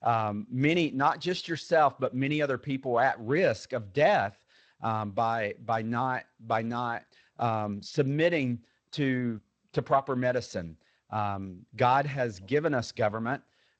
many, not just yourself, but many other people at risk of death um, by, by not, by not um, submitting to, to proper medicine. Um, God has given us government.